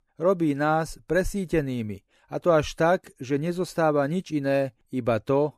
robí nás presítenými, a to až tak, že nezostáva nič iné, iba to,